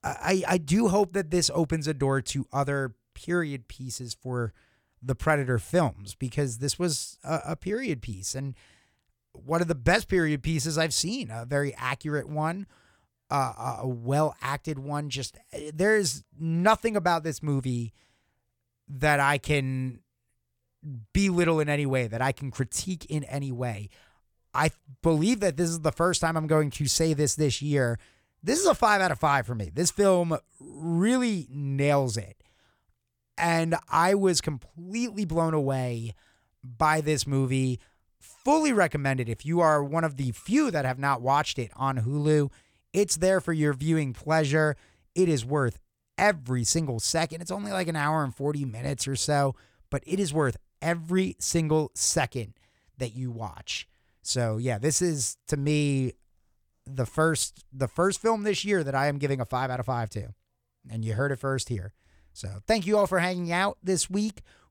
i I do hope that this opens a door to other period pieces for. The Predator films, because this was a, a period piece and one of the best period pieces I've seen. A very accurate one, uh, a well acted one. Just there is nothing about this movie that I can belittle in any way, that I can critique in any way. I believe that this is the first time I'm going to say this this year. This is a five out of five for me. This film really nails it and i was completely blown away by this movie fully recommended if you are one of the few that have not watched it on hulu it's there for your viewing pleasure it is worth every single second it's only like an hour and 40 minutes or so but it is worth every single second that you watch so yeah this is to me the first the first film this year that i am giving a 5 out of 5 to and you heard it first here so, thank you all for hanging out this week.